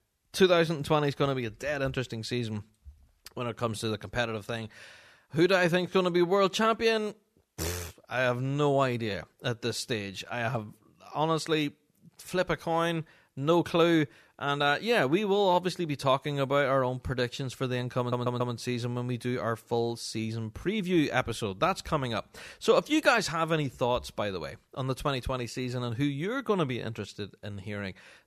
is going to be a dead interesting season when it comes to the competitive thing. Who do I think is going to be world champion? Pfft, I have no idea at this stage. I have honestly flip a coin. No clue. And uh, yeah, we will obviously be talking about our own predictions for the incoming season when we do our full season preview episode. That's coming up. So if you guys have any thoughts, by the way, on the 2020 season and who you're going to be interested in hearing,